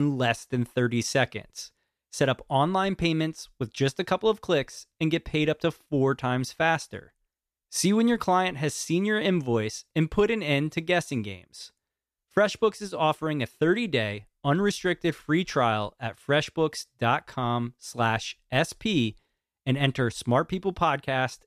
less than 30 seconds. Set up online payments with just a couple of clicks and get paid up to 4 times faster. See when your client has seen your invoice and put an end to guessing games. Freshbooks is offering a 30-day unrestricted free trial at freshbooks.com/sp and enter Smart People Podcast